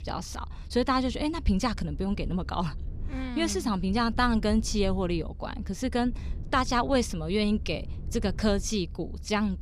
比较少，所以大家就觉得，哎、欸，那评价可能不用给那么高了。因为市场评价当然跟企业获利有关，可是跟大家为什么愿意给这个科技股这样